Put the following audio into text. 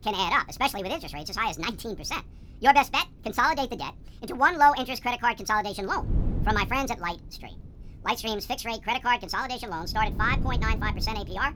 can add up, especially with interest rates as high as 19%. Your best bet consolidate the debt into one low interest credit card consolidation loan from my friends at Lightstream. Lightstream's fixed rate credit card consolidation loan started 5.95% APR